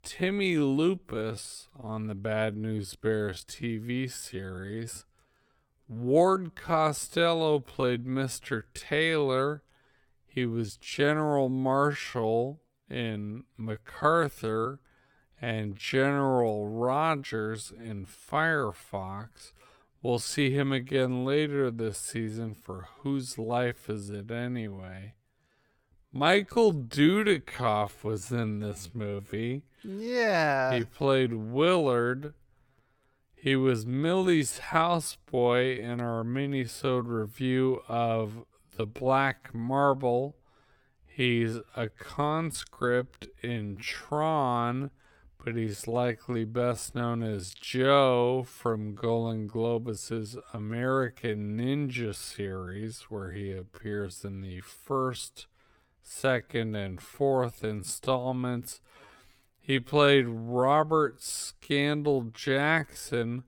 Timmy Lupus on the Bad News Bears TV series. Ward Costello played Mr. Taylor. He was General Marshall in MacArthur and General Rogers in Firefox. We'll see him again later this season for Whose Life Is It Anyway? Michael Dudikoff was in this movie. Yeah. He played Willard. He was Millie's houseboy in our Minnesota review of The Black Marble. He's a conscript in Tron, but he's likely best known as Joe from Golan Globus's American Ninja series where he appears in the 1st, 2nd and 4th installments. He played Robert Scandal Jackson